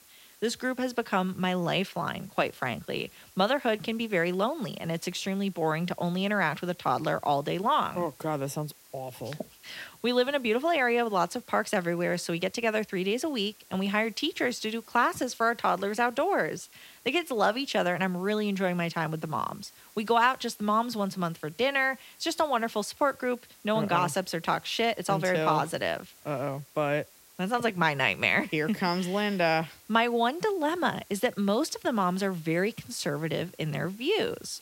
This group has become my lifeline quite frankly. Motherhood can be very lonely and it's extremely boring to only interact with a toddler all day long. Oh god, that sounds awful. We live in a beautiful area with lots of parks everywhere so we get together 3 days a week and we hire teachers to do classes for our toddlers outdoors. The kids love each other and I'm really enjoying my time with the moms. We go out just the moms once a month for dinner. It's just a wonderful support group. No uh-oh. one gossips or talks shit. It's all Until, very positive. Uh-oh. But that sounds like my nightmare. Here comes Linda. my one dilemma is that most of the moms are very conservative in their views.